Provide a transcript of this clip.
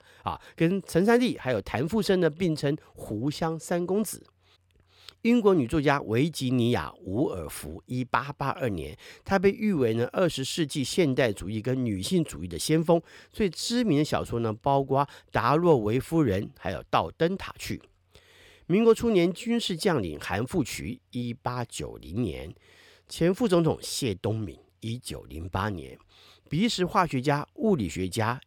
啊、哦。跟陈三弟还有谭富生呢并称湖湘三公子。英国女作家维吉尼亚·伍尔夫，一八八二年，她被誉为呢二十世纪现代主义跟女性主义的先锋。最知名的小说呢包括《达洛维夫人》，还有《到灯塔去》。民国初年军事将领韩复渠一八九零年；前副总统谢东闵，一九零八年；鼻时化学家、物理学家